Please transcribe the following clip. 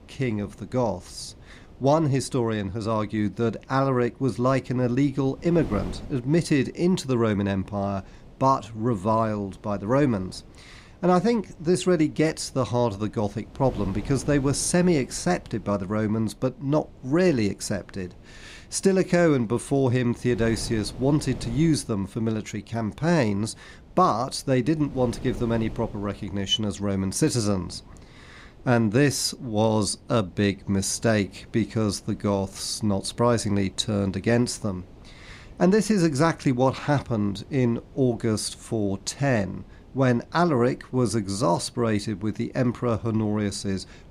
king of the Goths. One historian has argued that Alaric was like an illegal immigrant admitted into the Roman Empire but reviled by the Romans. And I think this really gets the heart of the Gothic problem because they were semi accepted by the Romans but not really accepted. Stilicho and before him Theodosius wanted to use them for military campaigns, but they didn't want to give them any proper recognition as Roman citizens. And this was a big mistake because the Goths, not surprisingly, turned against them, and this is exactly what happened in August four ten when Alaric was exasperated with the Emperor Honorius's